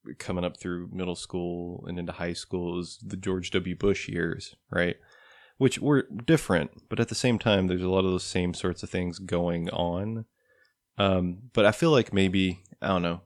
coming up through middle school and into high school it was the George W. Bush years, right? Which were different, but at the same time, there's a lot of those same sorts of things going on. Um, but I feel like maybe, I don't know,